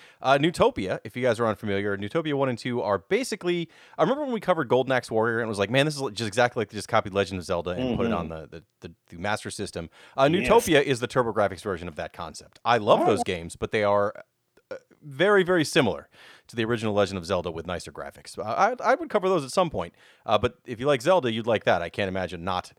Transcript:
Uh, Newtopia, if you guys are unfamiliar, Newtopia one and two are basically I remember when we covered Golden Axe Warrior and it was like, man, this is just exactly like they just copied Legend of Zelda and mm-hmm. put it on the the, the, the Master System. Uh, Newtopia yes. is the Turbo version of that concept. I love oh. those games, but they are uh, very very similar to the original Legend of Zelda with nicer graphics. I, I would cover those at some point, uh, but if you like Zelda, you'd like that. I can't imagine not